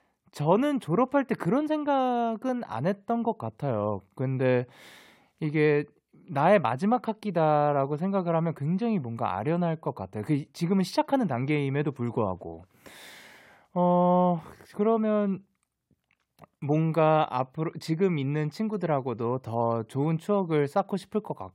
저는 졸업할 때 그런 생각은 안 했던 것 같아요. 근데, 이게, 나의 마지막 학기다라고 생각을 하면 굉장히 뭔가 아련할 것 같아요. 지금은 시작하는 단계임에도 불구하고. 어, 그러면, 뭔가, 앞으로, 지금 있는 친구들하고도 더 좋은 추억을 쌓고 싶을 것